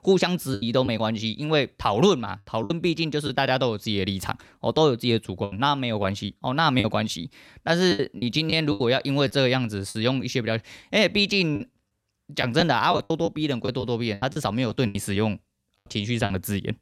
互相质疑都没关系，因为讨论嘛，讨论毕竟就是大家都有自己的立场，哦，都有自己的主观，那没有关系，哦，那没有关系。但是你今天如果要因为这个样子使用一些比较，诶、欸，毕竟讲真的啊，我咄咄逼人归咄咄逼人，他至少没有对你使用呃情绪上的字眼